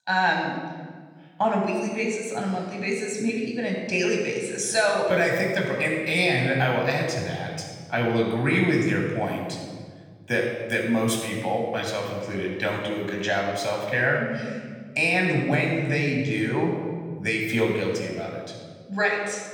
Um, On a weekly basis, on a monthly basis, maybe even a daily basis. So, but I think the, and, and I will add to that, I will agree with your point that, that most people, myself included, don't do a good job of self care. Mm -hmm. And when they do, they feel guilty about it. Right.